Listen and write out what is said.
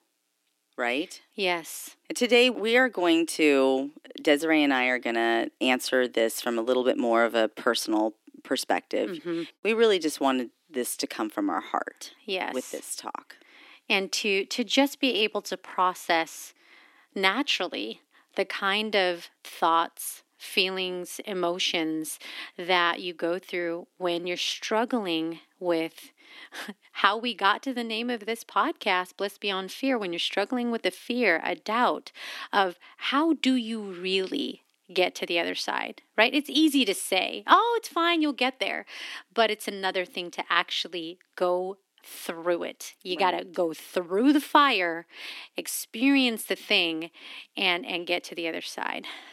Right? Yes. And today we are going to Desiree and I are going to answer this from a little bit more of a personal perspective. Mm-hmm. We really just wanted this to come from our heart. Yes. with this talk. And to to just be able to process naturally the kind of thoughts Feelings, emotions that you go through when you're struggling with how we got to the name of this podcast, Bliss Beyond Fear. When you're struggling with a fear, a doubt of how do you really get to the other side, right? It's easy to say, oh, it's fine, you'll get there. But it's another thing to actually go. Through it, you right. gotta go through the fire, experience the thing and and get to the other side.